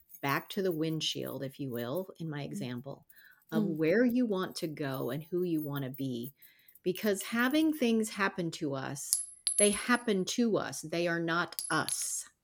back to the windshield, if you will, in my mm-hmm. example of mm-hmm. where you want to go and who you want to be. Because having things happen to us, they happen to us, they are not us.